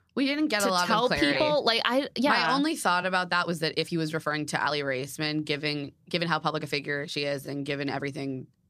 we didn't get to a lot tell of clarity. people? Like I yeah My only thought about that was that if he was referring to Ali Raceman, giving given how public a figure she is and given everything